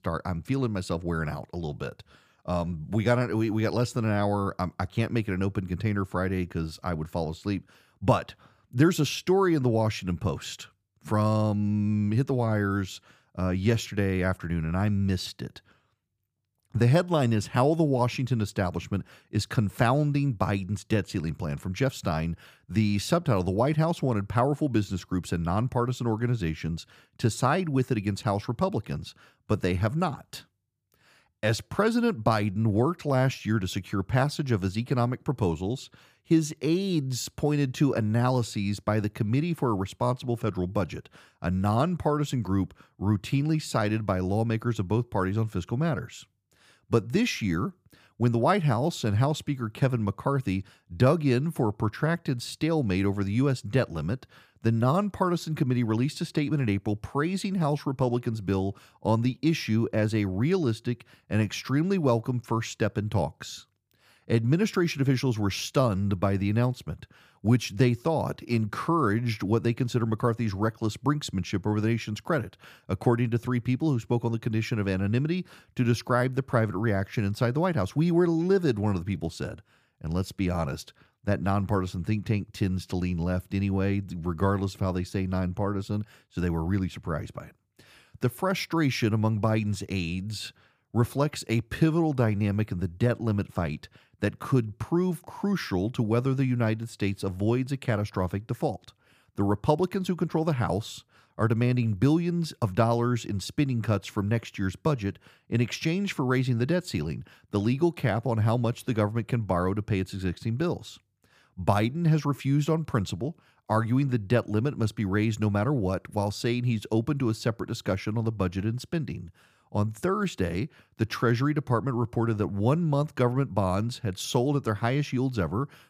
I'm feeling myself wearing out a little bit. Um, We got we, we got less than an hour. I'm, I can't make it an open container Friday because I would fall asleep. But there's a story in the Washington Post from Hit the Wires. Uh, yesterday afternoon, and I missed it. The headline is How the Washington Establishment is Confounding Biden's Debt Ceiling Plan from Jeff Stein. The subtitle The White House wanted powerful business groups and nonpartisan organizations to side with it against House Republicans, but they have not. As President Biden worked last year to secure passage of his economic proposals, his aides pointed to analyses by the Committee for a Responsible Federal Budget, a nonpartisan group routinely cited by lawmakers of both parties on fiscal matters. But this year, when the White House and House Speaker Kevin McCarthy dug in for a protracted stalemate over the U.S. debt limit, the nonpartisan committee released a statement in April praising House Republicans' bill on the issue as a realistic and extremely welcome first step in talks. Administration officials were stunned by the announcement, which they thought encouraged what they consider McCarthy's reckless brinksmanship over the nation's credit, according to three people who spoke on the condition of anonymity to describe the private reaction inside the White House. We were livid, one of the people said. And let's be honest, that nonpartisan think tank tends to lean left anyway, regardless of how they say nonpartisan. So they were really surprised by it. The frustration among Biden's aides reflects a pivotal dynamic in the debt limit fight. That could prove crucial to whether the United States avoids a catastrophic default. The Republicans who control the House are demanding billions of dollars in spending cuts from next year's budget in exchange for raising the debt ceiling, the legal cap on how much the government can borrow to pay its existing bills. Biden has refused on principle, arguing the debt limit must be raised no matter what, while saying he's open to a separate discussion on the budget and spending. On Thursday, the Treasury Department reported that one-month government bonds had sold at their highest yields ever,